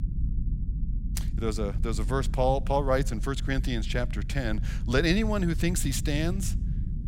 There's a, there's a verse Paul, Paul writes in 1 Corinthians chapter 10: Let anyone who thinks he stands